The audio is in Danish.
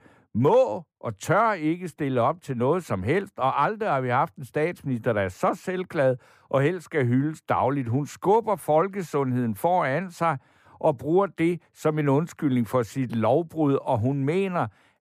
må og tør ikke stille op til noget som helst, og aldrig har vi haft en statsminister, der er så selvklad og helst skal hyldes dagligt. Hun skubber folkesundheden foran sig og bruger det som en undskyldning for sit lovbrud, og hun mener,